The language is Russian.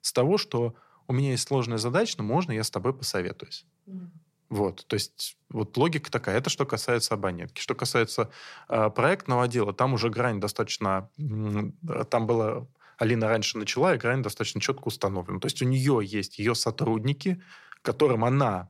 с того, что у меня есть сложная задача, но можно я с тобой посоветуюсь. Mm-hmm. Вот. То есть, вот логика такая: это что касается абонентки, что касается ä, проектного отдела, там уже грань достаточно там было. Алина раньше начала, и грань достаточно четко установлена. То есть, у нее есть ее сотрудники, которым она